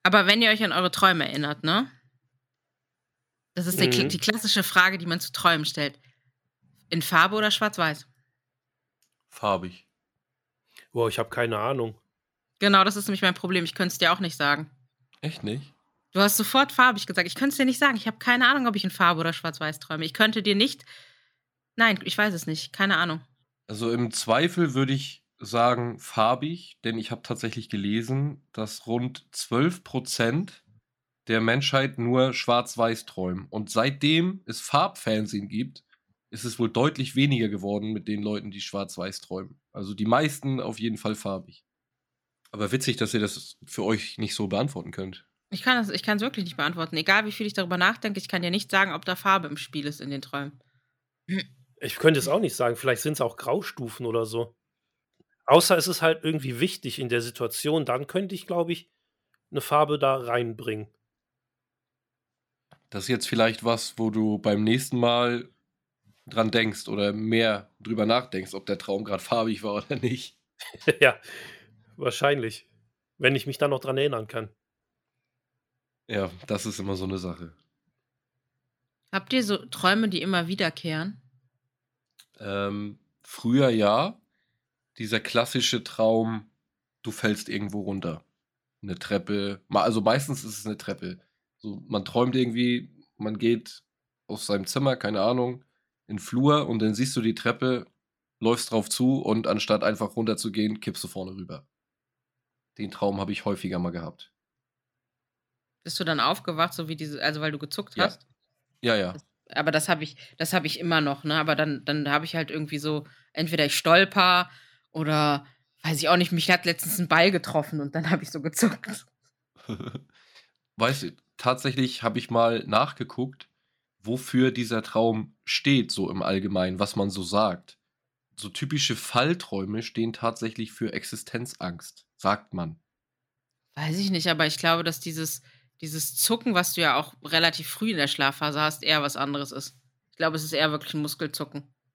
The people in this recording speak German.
Aber wenn ihr euch an eure Träume erinnert, ne? Das ist eine, mhm. die klassische Frage, die man zu Träumen stellt. In Farbe oder schwarz-weiß? Farbig. Wow, ich habe keine Ahnung. Genau, das ist nämlich mein Problem. Ich könnte es dir auch nicht sagen. Echt nicht? Du hast sofort farbig gesagt. Ich könnte es dir nicht sagen. Ich habe keine Ahnung, ob ich in Farbe oder schwarz-weiß träume. Ich könnte dir nicht. Nein, ich weiß es nicht. Keine Ahnung. Also im Zweifel würde ich sagen farbig, denn ich habe tatsächlich gelesen, dass rund 12 Prozent. Der Menschheit nur schwarz-weiß träumen. Und seitdem es Farbfernsehen gibt, ist es wohl deutlich weniger geworden mit den Leuten, die schwarz-weiß träumen. Also die meisten auf jeden Fall farbig. Aber witzig, dass ihr das für euch nicht so beantworten könnt. Ich kann es wirklich nicht beantworten. Egal wie viel ich darüber nachdenke, ich kann ja nicht sagen, ob da Farbe im Spiel ist in den Träumen. Ich könnte es auch nicht sagen. Vielleicht sind es auch Graustufen oder so. Außer es ist halt irgendwie wichtig in der Situation. Dann könnte ich, glaube ich, eine Farbe da reinbringen. Das ist jetzt vielleicht was, wo du beim nächsten Mal dran denkst oder mehr drüber nachdenkst, ob der Traum gerade farbig war oder nicht. ja, wahrscheinlich, wenn ich mich dann noch dran erinnern kann. Ja, das ist immer so eine Sache. Habt ihr so Träume, die immer wiederkehren? Ähm, früher ja. Dieser klassische Traum, du fällst irgendwo runter. Eine Treppe, also meistens ist es eine Treppe. So, man träumt irgendwie, man geht aus seinem Zimmer, keine Ahnung, in den Flur und dann siehst du die Treppe, läufst drauf zu und anstatt einfach runterzugehen, kippst du vorne rüber. Den Traum habe ich häufiger mal gehabt. Bist du dann aufgewacht, so wie diese, also weil du gezuckt ja. hast? Ja, ja. Das, aber das habe ich, hab ich immer noch, ne? Aber dann, dann habe ich halt irgendwie so: entweder ich stolper oder weiß ich auch nicht, mich hat letztens ein Ball getroffen und dann habe ich so gezuckt. weiß ich. Tatsächlich habe ich mal nachgeguckt, wofür dieser Traum steht so im Allgemeinen, was man so sagt. So typische Fallträume stehen tatsächlich für Existenzangst, sagt man. Weiß ich nicht, aber ich glaube, dass dieses dieses Zucken, was du ja auch relativ früh in der Schlafphase hast, eher was anderes ist. Ich glaube, es ist eher wirklich ein Muskelzucken.